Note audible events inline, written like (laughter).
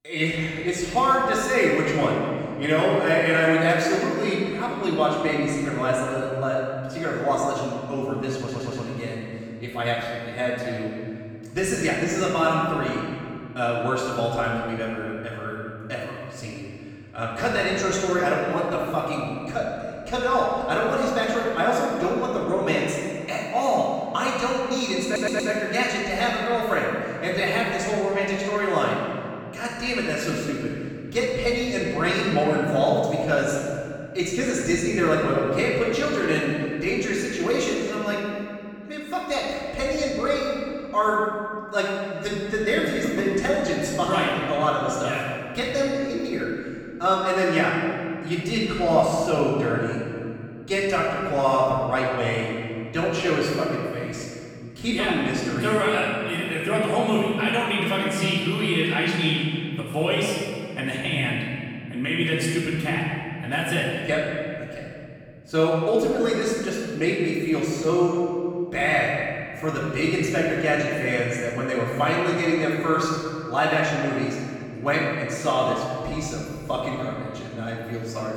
It's hard to say which one, you know. And I would absolutely probably watch Baby Secret of the Last Le- Secret of the Lost Legend over this one again if I absolutely had to. This is yeah, this is a bottom three uh, worst of all time that we've ever ever ever seen. Um, cut that intro story. I don't want the fucking cut. Cut it all. I don't want his backstory. I also don't want the romance. At all, I don't need Inspector Gadget to have a girlfriend and to have this whole romantic storyline. God damn it, that's so stupid. Get Penny and Brain more involved because it's because it's Disney. They're like, well, we can't put children in dangerous situations, and I'm like, man, fuck that. Penny and Brain are like the, the they're the, the (laughs) intelligence behind right. a lot of this stuff. Yeah. Get them in here, um, and then yeah, you did Claw so dirty. Get Doctor Claw the right way. Don't show his fucking face. Keep yeah, him a mystery. Throughout, uh, it, throughout the whole movie. I don't need to fucking see who he is. I just need the voice yep. and the hand and maybe that stupid cat. And that's it. They kept the cat. So ultimately this just made me feel so bad for the big inspector gadget fans that when they were finally getting their first live action movies, went and saw this piece of fucking garbage and I feel sorry